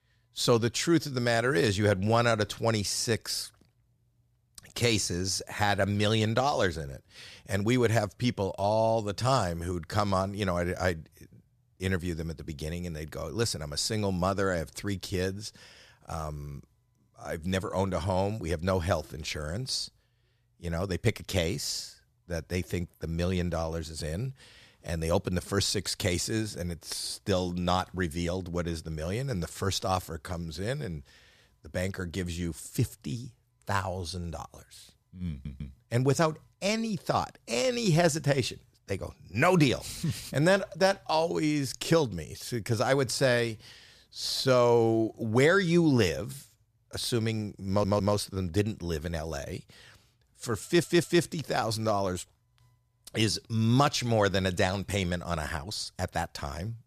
So, the truth of the matter is, you had one out of 26 cases had a million dollars in it. And we would have people all the time who'd come on. You know, I'd, I'd interview them at the beginning and they'd go, Listen, I'm a single mother. I have three kids. Um, I've never owned a home. We have no health insurance. You know, they pick a case that they think the million dollars is in and they open the first six cases and it's still not revealed what is the million and the first offer comes in and the banker gives you $50,000. Mm. And without any thought, any hesitation, they go, "No deal." and then that, that always killed me because so, I would say so where you live, assuming most of them didn't live in LA, for $50,000 is much more than a down payment on a house at that time,